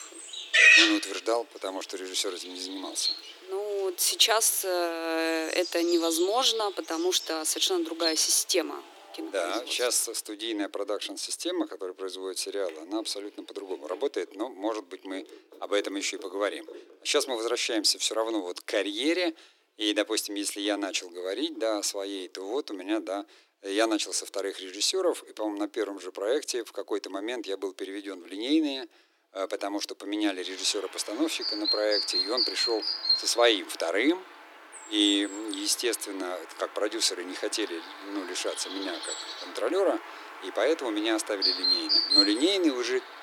Он и утверждал, потому что режиссер этим не занимался. Ну, вот сейчас э, это невозможно, потому что совершенно другая система кино. Да, сейчас студийная продакшн система которая производит сериалы, она абсолютно по-другому работает, но, может быть, мы об этом еще и поговорим. А сейчас мы возвращаемся все равно вот к карьере. И, допустим, если я начал говорить да, о своей, то вот у меня, да, я начал со вторых режиссеров, и, по-моему, на первом же проекте в какой-то момент я был переведен в линейные потому что поменяли режиссера-постановщика на проекте, и он пришел со своим вторым. И, естественно, как продюсеры не хотели ну, лишаться меня как контролера, и поэтому меня оставили линейным. Но линейный уже